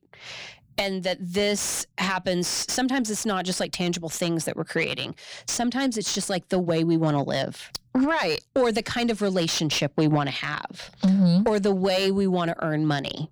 and that this happens sometimes it's not just like tangible things that we're creating sometimes it's just like the way we want to live right or the kind of relationship we want to have mm-hmm. or the way we want to earn money